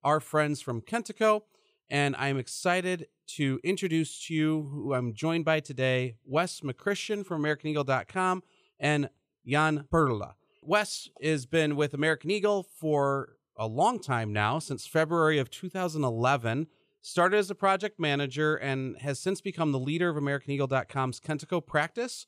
our friends from Kentico. And I'm excited to introduce to you who I'm joined by today Wes McChristian from AmericanEagle.com and Jan Perla. Wes has been with American Eagle for a long time now, since February of 2011. Started as a project manager and has since become the leader of AmericanEagle.com's Kentico practice,